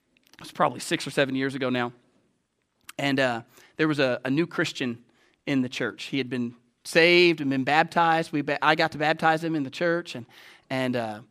it was probably six or seven years ago now and uh, there was a, a new christian in the church he had been Saved and been baptized. We, I got to baptize him in the church, and and